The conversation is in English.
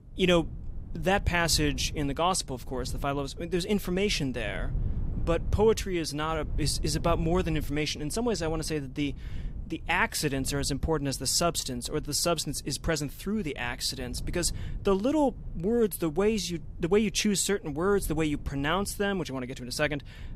you know that passage in the gospel. Of course, the five loves. I mean, there's information there, but poetry is not a, is is about more than information. In some ways, I want to say that the the accidents are as important as the substance, or the substance is present through the accidents. Because the little words, the ways you the way you choose certain words, the way you pronounce them, which I want to get to in a second,